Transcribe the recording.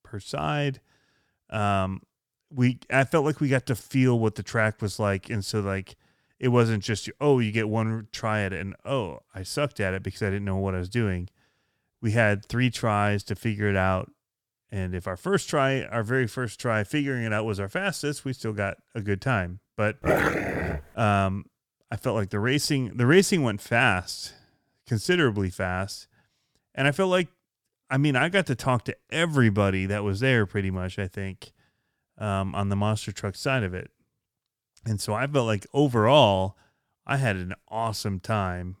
per side. Um, we I felt like we got to feel what the track was like, and so like. It wasn't just oh you get one try at it and oh I sucked at it because I didn't know what I was doing. We had three tries to figure it out, and if our first try, our very first try figuring it out was our fastest, we still got a good time. But um, I felt like the racing the racing went fast, considerably fast, and I felt like I mean I got to talk to everybody that was there pretty much I think um, on the monster truck side of it and so i felt like overall i had an awesome time